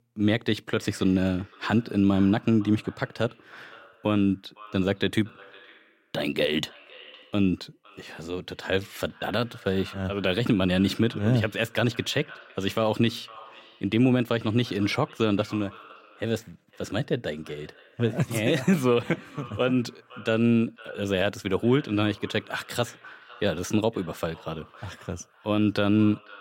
merkte ich plötzlich so eine Hand in meinem Nacken, die mich gepackt hat und dann sagt der Typ, dein Geld. Und ich war so total verdattert, weil ich, ja. also da rechnet man ja nicht mit, ja. Und ich habe es erst gar nicht gecheckt, also ich war auch nicht, in dem Moment war ich noch nicht in Schock, sondern dachte nur... Hey, was, was meint er dein Geld? Ja. Hey, so. Und dann, also er hat es wiederholt und dann habe ich gecheckt, ach krass, ja, das ist ein Raubüberfall gerade. Ach krass. Und dann